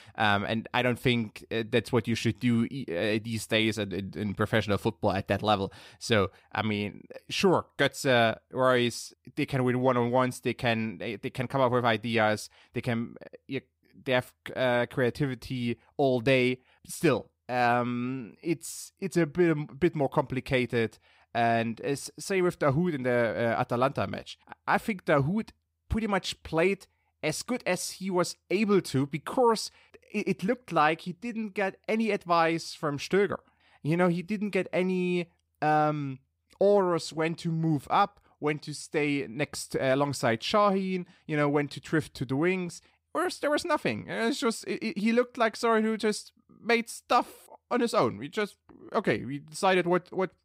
Um, and I don't think that's what you should do uh, these days in professional football at that level. So, I mean, sure. Guts, uh, they can win one-on-ones. They can, they, they can come up with ideas. They can, they have uh, creativity all day. Still, um, it's, it's a bit, a bit more complicated. And as, say with Dahoud in the uh, Atalanta match. I think Dahoud pretty much played as good as he was able to because it, it looked like he didn't get any advice from Stöger. You know, he didn't get any um, orders when to move up, when to stay next uh, alongside Shaheen, you know, when to drift to the wings. Whereas there was nothing. It's just it, it, he looked like sorry, who just. Made stuff on his own. We just okay. We decided what what